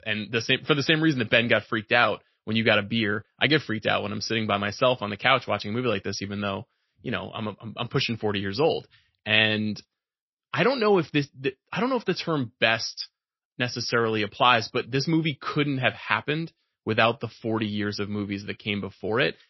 And the same for the same reason that Ben got freaked out when you got a beer, I get freaked out when I'm sitting by myself on the couch watching a movie like this, even though you know, I'm, a, I'm, I'm pushing 40 years old. And I don't know if this the, I don't know if the term best necessarily applies, but this movie couldn't have happened without the 40 years of movies that came before it